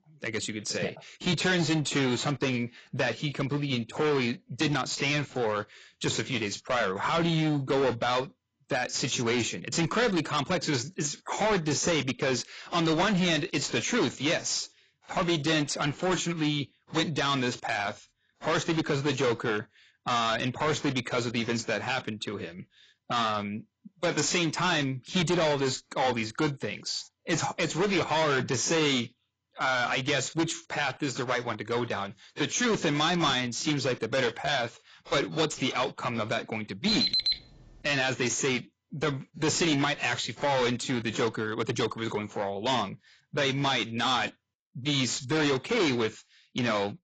I guess you could say yeah. he turns into something that he completely and totally did not stand for just a few days prior. How do you go about that situation—it's incredibly complex. It was, it's hard to say because, on the one hand, it's the truth. Yes, Harvey Dent unfortunately went down this path, partially because of the Joker uh, and partially because of the events that happened to him. Um, but at the same time, he did all this—all these good things. It's—it's it's really hard to say. Uh, I guess which path is the right one to go down. The truth, in my mind, seems like the better path. But what's the outcome of that going to be? And as they say, the the city might actually fall into the Joker what the Joker was going for all along. They might not be very okay with you know